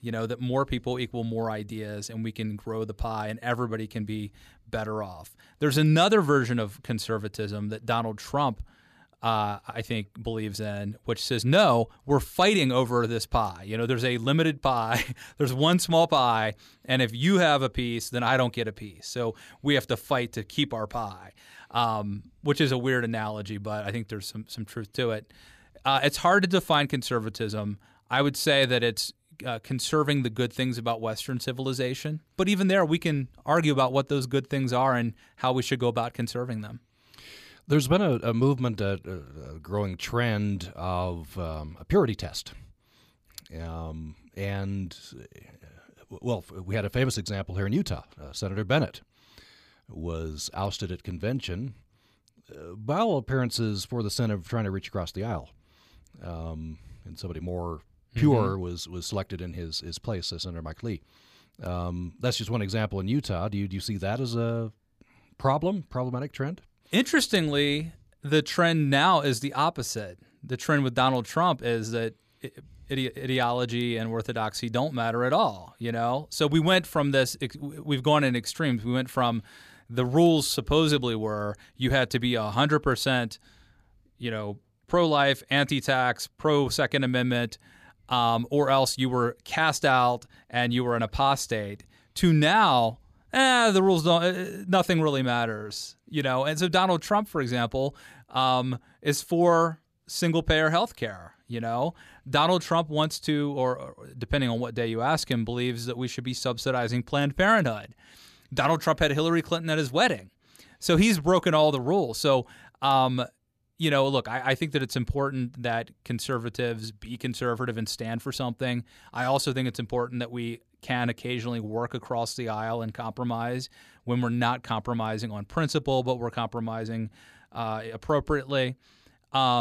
You know, that more people equal more ideas and we can grow the pie and everybody can be better off. There's another version of conservatism that Donald Trump, uh, I think, believes in, which says, no, we're fighting over this pie. You know, there's a limited pie, there's one small pie. And if you have a piece, then I don't get a piece. So we have to fight to keep our pie, um, which is a weird analogy, but I think there's some, some truth to it. Uh, it's hard to define conservatism. I would say that it's, uh, conserving the good things about western civilization but even there we can argue about what those good things are and how we should go about conserving them there's been a, a movement a, a growing trend of um, a purity test um, and well we had a famous example here in utah uh, senator bennett was ousted at convention by all appearances for the sin of trying to reach across the aisle um, and somebody more Pure mm-hmm. was was selected in his his place as Senator Mike Lee. Um, that's just one example in Utah. Do you, do you see that as a problem, problematic trend? Interestingly, the trend now is the opposite. The trend with Donald Trump is that ide- ideology and orthodoxy don't matter at all. you know. So we went from this we've gone in extremes. We went from the rules supposedly were you had to be hundred percent, you know, pro-life anti-tax, pro second amendment. Um, or else you were cast out and you were an apostate. To now, eh, the rules don't. Nothing really matters, you know. And so Donald Trump, for example, um, is for single payer health care. You know, Donald Trump wants to, or, or depending on what day you ask him, believes that we should be subsidizing Planned Parenthood. Donald Trump had Hillary Clinton at his wedding, so he's broken all the rules. So. Um, you know, look. I, I think that it's important that conservatives be conservative and stand for something. I also think it's important that we can occasionally work across the aisle and compromise when we're not compromising on principle, but we're compromising uh, appropriately.